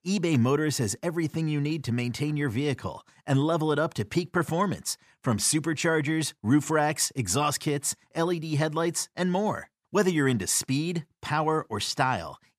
eBay Motors has everything you need to maintain your vehicle and level it up to peak performance from superchargers, roof racks, exhaust kits, LED headlights, and more. Whether you're into speed, power, or style,